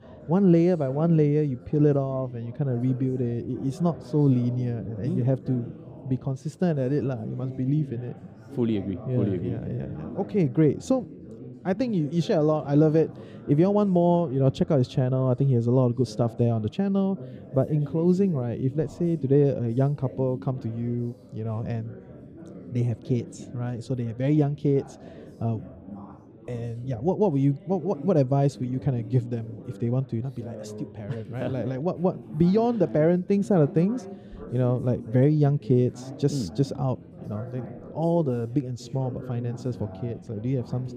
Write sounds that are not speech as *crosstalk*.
one layer by one layer, you peel it off and you kind of rebuild it. it. It's not so linear and, and mm. you have to be consistent at it, like you must believe in it. Fully agree. Yeah, Fully yeah, agree. Yeah, yeah, yeah. Okay, great. So I think you, you share a lot. I love it. If you want more, you know, check out his channel. I think he has a lot of good stuff there on the channel. But in closing, right, if let's say today a young couple come to you, you know, and they have kids, right? So they have very young kids. Uh and yeah, what, what will you what, what, what advice would you kind of give them if they want to you not know, be like a stupid parent, right? *laughs* like like what what beyond the parenting side of things, you know, like very young kids, just mm. just out, you know, all the big and small but finances for kids. Like do you have some